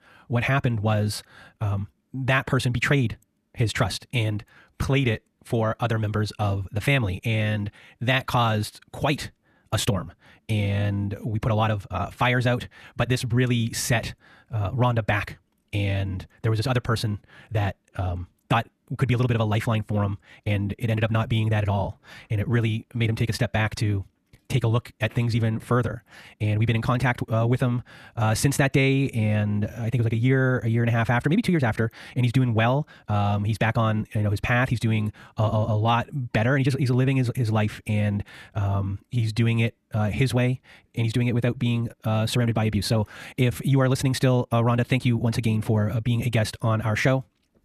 what happened was um, that person betrayed his trust and played it for other members of the family. And that caused. Quite a storm, and we put a lot of uh, fires out. But this really set uh, Rhonda back. And there was this other person that um, thought could be a little bit of a lifeline for him, and it ended up not being that at all. And it really made him take a step back to take a look at things even further. And we've been in contact uh, with him uh, since that day, and I think it was like a year, a year and a half after, maybe two years after. And he's doing well. Um, he's back on you know his path. He's doing a, a, a lot better, and he just he's living his his life, and um, he's doing it uh, his way. And he's doing it without being uh, surrounded by abuse. So if you are listening still, uh, Rhonda, thank you once again for uh, being a guest on our show.